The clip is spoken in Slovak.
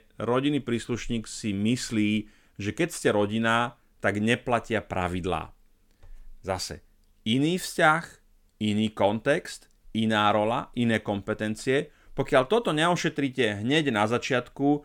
rodinný príslušník si myslí, že keď ste rodina, tak neplatia pravidlá. Zase iný vzťah, iný kontext, iná rola, iné kompetencie. Pokiaľ toto neošetríte hneď na začiatku